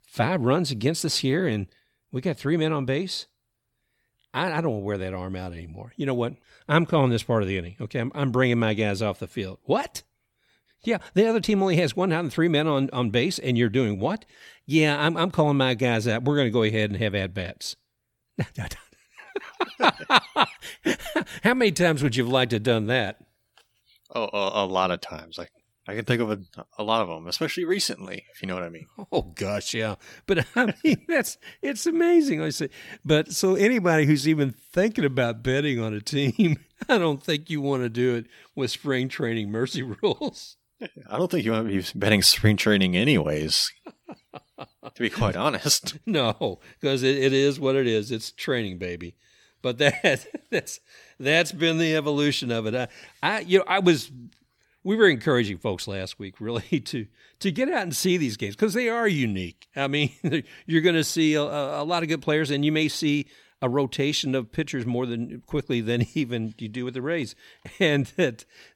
five runs against us here and." We got three men on base. I, I don't wear that arm out anymore. You know what? I'm calling this part of the inning. Okay, I'm, I'm bringing my guys off the field. What? Yeah, the other team only has one out and three men on, on base, and you're doing what? Yeah, I'm I'm calling my guys out. We're going to go ahead and have at bats. How many times would you like have liked to done that? Oh, a lot of times. Like. I can think of a a lot of them, especially recently. If you know what I mean. Oh gosh, yeah, but I mean that's it's amazing. I say, but so anybody who's even thinking about betting on a team, I don't think you want to do it with spring training mercy rules. I don't think you want to be betting spring training, anyways. To be quite honest. No, because it it is what it is. It's training, baby. But that that's that's been the evolution of it. I I you know I was we were encouraging folks last week really to, to get out and see these games because they are unique. i mean, you're going to see a, a lot of good players and you may see a rotation of pitchers more than quickly than even you do with the rays. and that